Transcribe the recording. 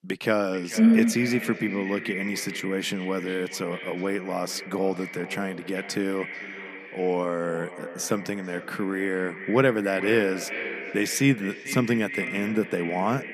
because mm-hmm. it's easy for people to look at any situation, whether it's a, a weight loss goal that they're trying to get to, or something in their career, whatever that is. They see the, something at the end that they want,